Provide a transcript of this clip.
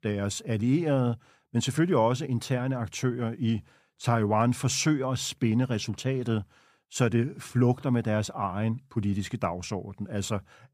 deres allierede, men selvfølgelig også interne aktører i Taiwan, forsøger at spænde resultatet, så det flugter med deres egen politiske dagsorden. Altså,